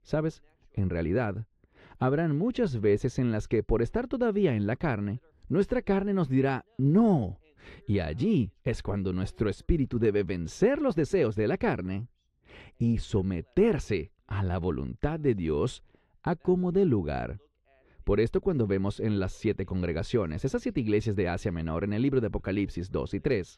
¿sabes?, en realidad, habrán muchas veces en las que, por estar todavía en la carne, nuestra carne nos dirá no, y allí es cuando nuestro espíritu debe vencer los deseos de la carne y someterse a la voluntad de Dios, a como de lugar. Por esto cuando vemos en las siete congregaciones, esas siete iglesias de Asia Menor en el libro de Apocalipsis 2 y 3,